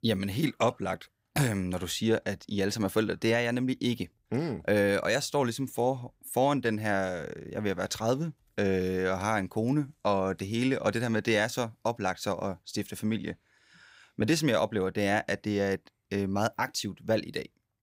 Jamen helt oplagt, når du siger, at I alle sammen er forældre. Det er jeg nemlig ikke. Mm. Øh, og jeg står ligesom for, foran den her. Jeg vil være 30 øh, og har en kone og det hele. Og det der med, det er så oplagt sig at stifte familie. Men det, som jeg oplever, det er, at det er et øh, meget aktivt valg i dag.